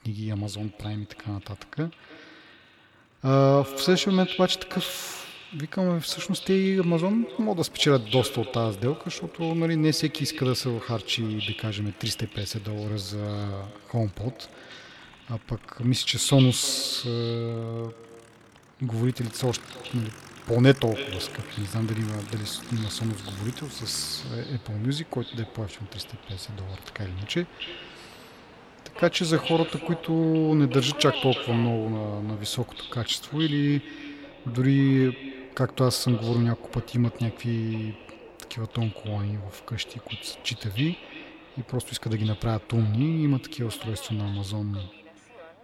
Amazon Prime и така нататък. А, в следващия момент обаче такъв викаме всъщност и Amazon могат да спечелят доста от тази сделка, защото нали, не всеки иска да се харчи да кажем 350 долара за HomePod. А пък мисля, че Sonos е, говорителите са още нали, поне толкова скъпи. Не знам дали има, дали има сонно сговорител с Apple Music, който да е по 350 долара, така или иначе. Така че за хората, които не държат чак толкова много на, на високото качество или дори, както аз съм говорил няколко пъти, имат някакви такива тон колони в къщи, които са читави и просто искат да ги направят умни. Има такива устройства на Amazon